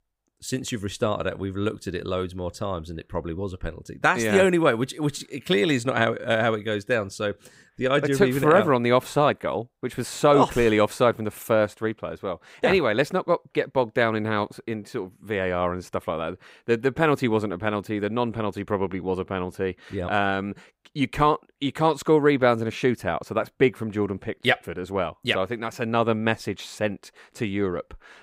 since you've restarted it, we've looked at it loads more times, and it probably was a penalty. That's yeah. the only way, which which it clearly is not how uh, how it goes down. So. The idea it of took even forever it on the offside goal, which was so oh. clearly offside from the first replay as well. Yeah. Anyway, let's not get bogged down in, how, in sort of VAR and stuff like that. The, the penalty wasn't a penalty. The non-penalty probably was a penalty. Yep. Um. You can't you can't score rebounds in a shootout, so that's big from Jordan Pickford yep. as well. Yep. So I think that's another message sent to Europe yes.